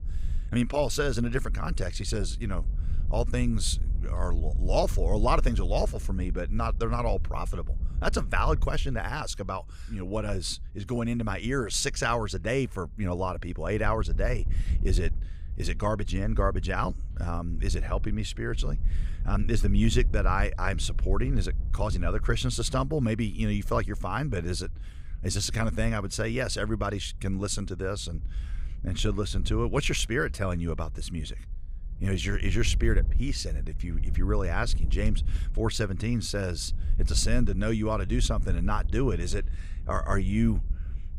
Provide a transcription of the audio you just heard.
I mean, Paul says in a different context, he says, you know, all things are lawful, or a lot of things are lawful for me, but not they're not all profitable. That's a valid question to ask about you know what is is going into my ears six hours a day for you know a lot of people eight hours a day is it. Is it garbage in, garbage out? Um, is it helping me spiritually? Um, is the music that I am supporting is it causing other Christians to stumble? Maybe you know you feel like you're fine, but is it? Is this the kind of thing? I would say yes. Everybody sh- can listen to this and and should listen to it. What's your spirit telling you about this music? You know, is your is your spirit at peace in it? If you if you're really asking, James four seventeen says it's a sin to know you ought to do something and not do it. Is it? Are, are you?